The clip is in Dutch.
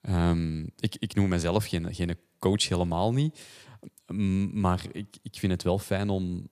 Um, ik, ik noem mezelf geen, geen coach helemaal niet. Maar ik, ik vind het wel fijn om